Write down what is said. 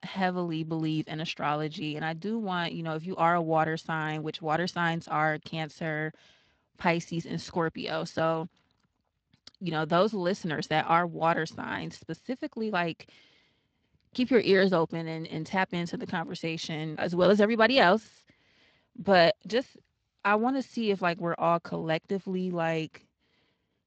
heavily believe in astrology. And I do want, you know, if you are a water sign, which water signs are Cancer, Pisces, and Scorpio. So, you know those listeners that are water signs specifically like keep your ears open and, and tap into the conversation as well as everybody else but just i want to see if like we're all collectively like